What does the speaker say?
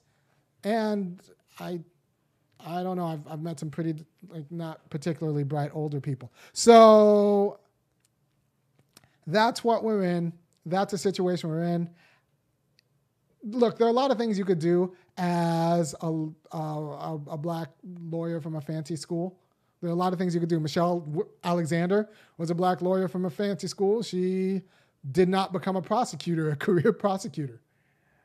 and i i don't know i've, I've met some pretty like not particularly bright older people so that's what we're in that's a situation we're in look there are a lot of things you could do as a, a, a black lawyer from a fancy school there are a lot of things you could do. Michelle Alexander was a black lawyer from a fancy school. She did not become a prosecutor, a career prosecutor,